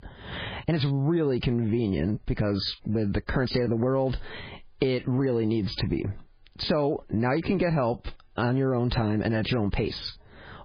And it's really convenient because, with the current state of the world, it really needs to be. So now you can get help on your own time and at your own pace.